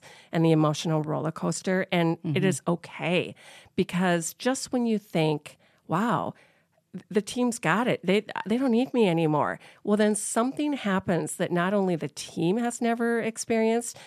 and the emotional roller coaster and mm-hmm. it is okay because just when you think wow the team's got it they they don't need me anymore well then something happens that not only the team has never experienced